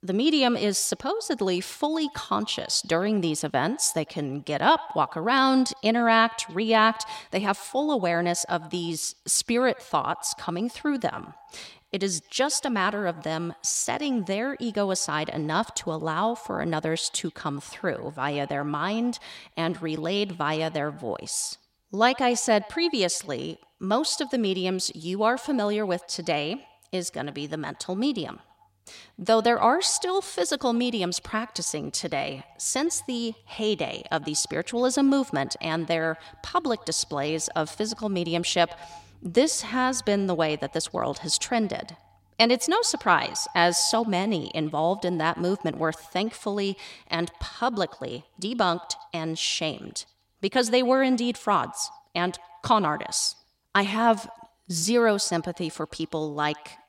the medium is supposedly fully conscious during these events. They can get up, walk around, interact, react. They have full awareness of these spirit thoughts coming through them. It is just a matter of them setting their ego aside enough to allow for another's to come through via their mind and relayed via their voice. Like I said previously, most of the mediums you are familiar with today is going to be the mental medium. Though there are still physical mediums practicing today, since the heyday of the spiritualism movement and their public displays of physical mediumship, this has been the way that this world has trended. And it's no surprise, as so many involved in that movement were thankfully and publicly debunked and shamed. Because they were indeed frauds and con artists. I have zero sympathy for people like